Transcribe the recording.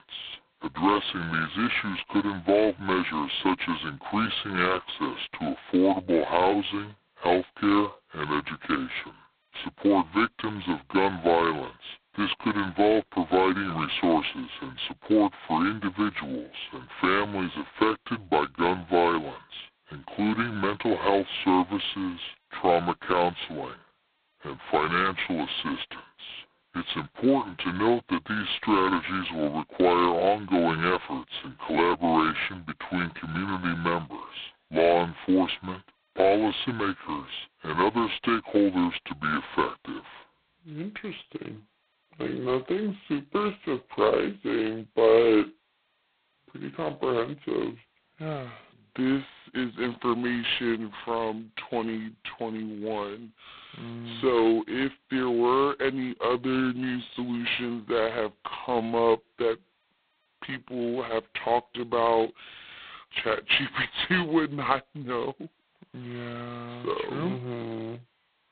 Addressing these issues could involve measures such as increasing access to affordable housing, healthcare, and education. Support victims of gun violence. This could involve providing resources and support for individuals and families affected by gun violence, including mental health services, trauma counseling, and financial assistance. It's important to note that these strategies will require ongoing efforts and collaboration between community members, law enforcement, policymakers, and other stakeholders to be effective. Interesting. Like nothing super surprising, but pretty comprehensive yeah this is information from 2021 mm. so if there were any other new solutions that have come up that people have talked about chatgpt would not know yeah so true. Mm-hmm.